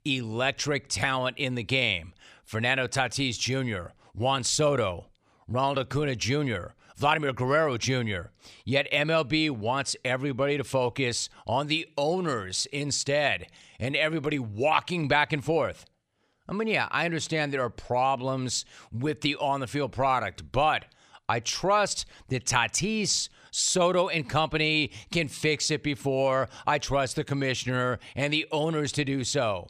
electric talent in the game. Fernando Tatis Jr., Juan Soto, Ronald Acuna Jr., Vladimir Guerrero Jr. Yet MLB wants everybody to focus on the owners instead and everybody walking back and forth. I mean, yeah, I understand there are problems with the on the field product, but I trust that Tatis, Soto, and company can fix it before I trust the commissioner and the owners to do so.